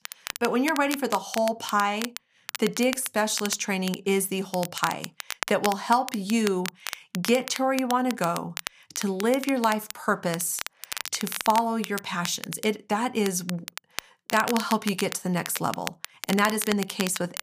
but when you're ready for the whole pie the dig specialist training is the whole pie that will help you get to where you want to go to live your life purpose to follow your passions it that is that will help you get to the next level and that has been the case with